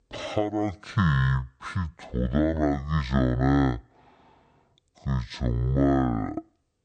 파랗게 잎이 돋아나기 전에 그 정말